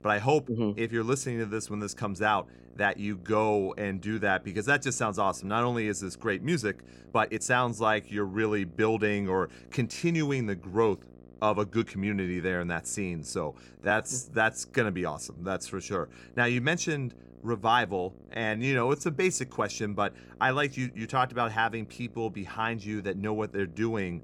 but i hope mm-hmm. if you're listening to this when this comes out that you go and do that because that just sounds awesome not only is this great music but it sounds like you're really building or continuing the growth of a good community there in that scene so that's mm-hmm. that's going to be awesome that's for sure now you mentioned Revival, and you know it's a basic question, but I like you you talked about having people behind you that know what they're doing.